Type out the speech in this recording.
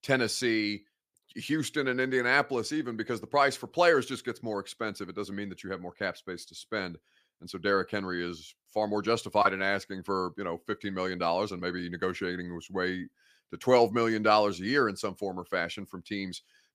Tennessee, Houston, and Indianapolis, even because the price for players just gets more expensive. It doesn't mean that you have more cap space to spend. And so Derrick Henry is far more justified in asking for, you know, $15 million and maybe negotiating his way to $12 million a year in some form or fashion from teams